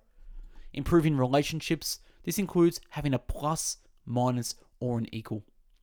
Improving relationships. This includes having a plus, minus, or an equal.